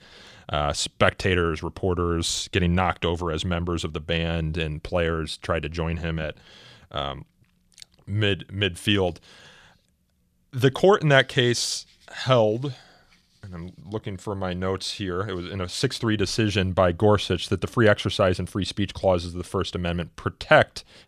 Uh, spectators reporters getting knocked over as members of the band and players tried to join him at um, mid-midfield the court in that case held and i'm looking for my notes here it was in a 6-3 decision by gorsuch that the free exercise and free speech clauses of the first amendment protect